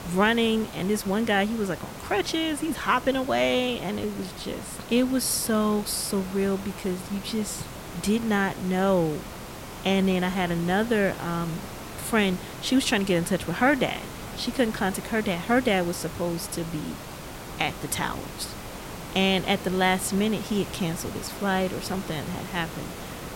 running and this one guy, he was like on crutches. He's hopping away and it was just it was so surreal so because you just did not know. And then I had another um friend, she was trying to get in touch with her dad. She couldn't contact her dad. Her dad was supposed to be at the towers. And at the last minute he had canceled his flight or something had happened